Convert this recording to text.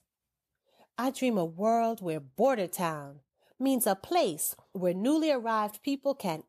i dream a world where border town means a place where newly arrived people can